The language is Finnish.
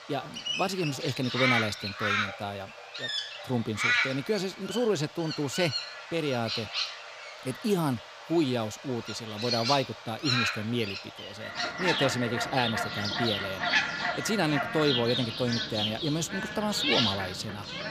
ja varsinkin esimerkiksi ehkä niinku venäläisten toimintaa ja, ja Trumpin suhteen, niin kyllä se niinku surullisesti tuntuu se periaate, että ihan huijausuutisilla voidaan vaikuttaa ihmisten mielipiteeseen niin, että esimerkiksi äänestetään pieleen. Et siinä on niinku, toivoa jotenkin toimittajana ja, ja myös niinku, tavan suomalaisena